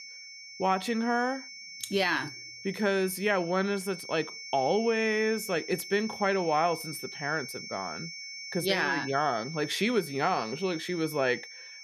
watching her. Yeah, because yeah, one is that like always like it's been quite a while since the parents have gone because they yeah. were young. Like she was young. She like she was like